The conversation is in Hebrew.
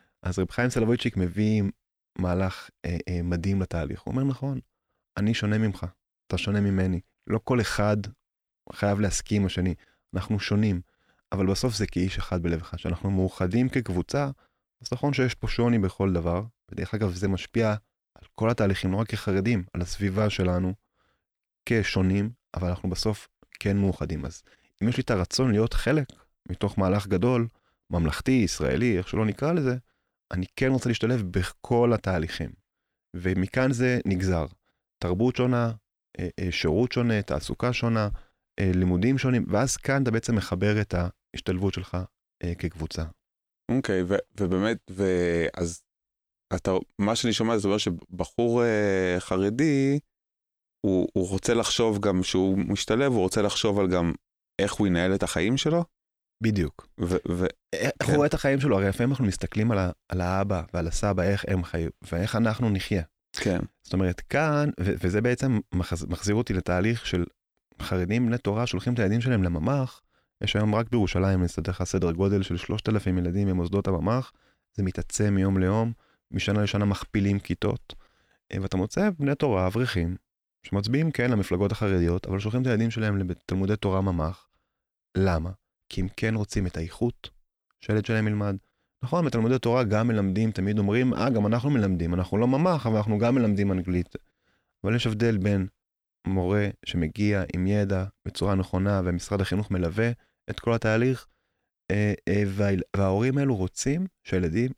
אז רב חיים סלובויצ'יק מביא מהלך אה, אה, מדהים לתהליך, הוא אומר נכון, אני שונה ממך, אתה שונה ממני, לא כל אחד חייב להסכים עם השני, אנחנו שונים, אבל בסוף זה כאיש אחד בלב אחד, שאנחנו מאוחדים כקבוצה, אז נכון שיש פה שוני בכל דבר, דרך אגב, זה משפיע על כל התהליכים, לא רק כחרדים, על הסביבה שלנו, כשונים, אבל אנחנו בסוף כן מאוחדים. אז אם יש לי את הרצון להיות חלק מתוך מהלך גדול, ממלכתי, ישראלי, איך שלא נקרא לזה, אני כן רוצה להשתלב בכל התהליכים. ומכאן זה נגזר. תרבות שונה, שירות שונה, תעסוקה שונה, לימודים שונים, ואז כאן אתה בעצם מחבר את ההשתלבות שלך כקבוצה. אוקיי, okay, ובאמת, ואז מה שאני שומע זה אומר שבחור חרדי הוא רוצה לחשוב גם שהוא משתלב, הוא רוצה לחשוב על גם איך הוא ינהל את החיים שלו. בדיוק. ואיך הוא רואה את החיים שלו, הרי לפעמים אנחנו מסתכלים על האבא ועל הסבא, איך הם חיו, ואיך אנחנו נחיה. כן. זאת אומרת, כאן, וזה בעצם מחזיר אותי לתהליך של חרדים בני תורה שולחים את הילדים שלהם לממ"ח, יש היום רק בירושלים, אני מסתדר לך, סדר גודל של 3,000 ילדים במוסדות הממ"ח, זה מתעצם מיום לאום. משנה לשנה מכפילים כיתות, ואתה מוצא בני תורה, אברכים, שמצביעים כן למפלגות החרדיות, אבל שולחים את הילדים שלהם לתלמודי תורה ממ"ח. למה? כי אם כן רוצים את האיכות, שילד שלהם ילמד. נכון, בתלמודי תורה גם מלמדים, תמיד אומרים, אה, ah, גם אנחנו מלמדים, אנחנו לא ממ"ח, אבל אנחנו גם מלמדים אנגלית. אבל יש הבדל בין מורה שמגיע עם ידע, בצורה נכונה, ומשרד החינוך מלווה את כל התהליך, וההורים האלו רוצים שהילדים,